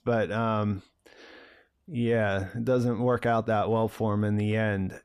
but um, yeah, it doesn't work out that well for him in the end.